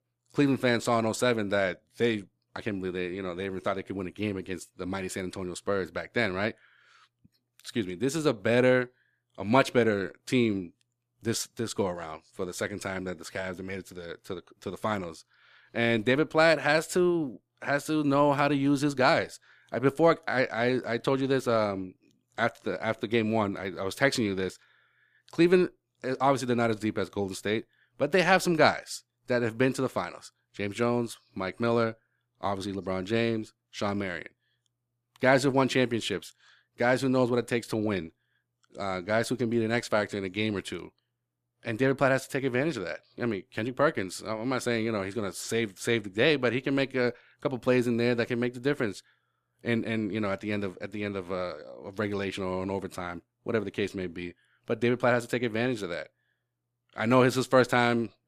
Cleveland fans saw in 07 that they I can't believe they you know they even thought they could win a game against the mighty San Antonio Spurs back then, right? Excuse me. This is a better, a much better team this this go around for the second time that the Cavs have made it to the to the to the finals. And David Platt has to has to know how to use his guys. I before I I, I told you this um after the after game one I I was texting you this Cleveland obviously they're not as deep as Golden State. But they have some guys that have been to the finals: James Jones, Mike Miller, obviously LeBron James, Sean Marion. Guys who've won championships, guys who knows what it takes to win, uh, guys who can be the next factor in a game or two. And David Platt has to take advantage of that. I mean, Kendrick Perkins. I'm not saying you know he's gonna save, save the day, but he can make a couple plays in there that can make the difference. And, and you know at the end of at the end of, uh, of regulation or an overtime, whatever the case may be. But David Platt has to take advantage of that. I know it's his first time,